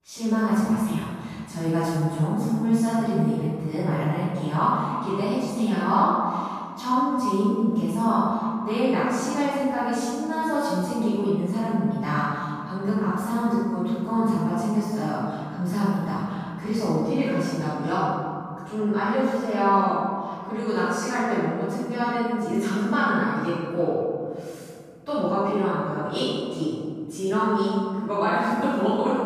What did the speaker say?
실망하지 마세요. 저희가 종종 선물 써드리는 이벤트 마련할게요. 기대해주세요. 정재임님께서 내일 낚시갈 생각에 신나서 짐 챙기고 있는 사람입니다. 방금 앞사연 듣고 두꺼운 잠바 챙겼어요. 감사합니다. 그래서 어디를 가신다고요? 좀 알려주세요. 그리고 낚시갈 때 뭐뭐 챙겨야 되는지 이제 잠바는 알겠고. 또 뭐가 필요한 거예요? 이 잇기. 지렁이, 그거 말고 또 뭐,